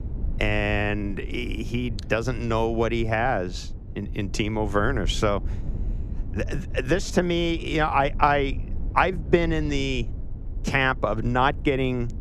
and he doesn't know what he has in in Timo Werner. So th- this to me, you know, I I I've been in the camp of not getting